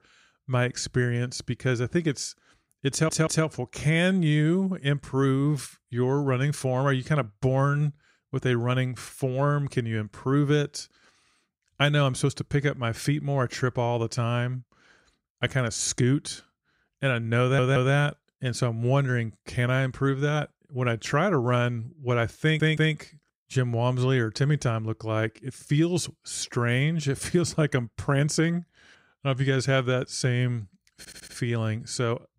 my experience because I think it's it's helpful. Can you improve your running form? Are you kind of born with a running form? Can you improve it? I know I'm supposed to pick up my feet more. I trip all the time. I kind of scoot and I know that. And so I'm wondering, can I improve that? When I try to run, what I think Jim Walmsley or Timmy Time look like. It feels strange. It feels like I'm prancing. I don't know if you guys have that same feeling. So